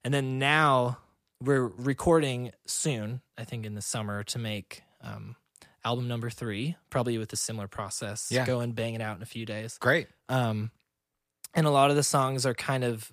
And then now we're recording soon, I think in the summer to make, um, album number three, probably with a similar process, Yeah, go and bang it out in a few days. Great. Um, and a lot of the songs are kind of,